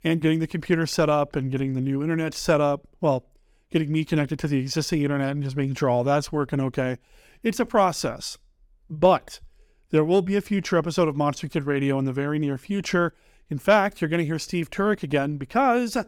and getting the computer set up and getting the new internet set up well Getting me connected to the existing internet and just making sure all that's working okay. It's a process, but there will be a future episode of Monster Kid Radio in the very near future. In fact, you're going to hear Steve Turek again because